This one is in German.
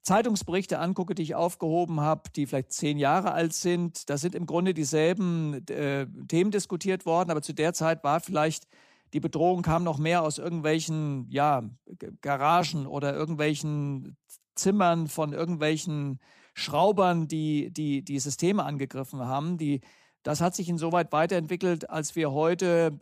Zeitungsberichte angucke, die ich aufgehoben habe, die vielleicht zehn Jahre alt sind. Da sind im Grunde dieselben äh, Themen diskutiert worden, aber zu der Zeit war vielleicht, die Bedrohung kam noch mehr aus irgendwelchen ja, G- Garagen oder irgendwelchen Zimmern von irgendwelchen Schraubern, die, die die Systeme angegriffen haben. Die das hat sich insoweit weiterentwickelt, als wir heute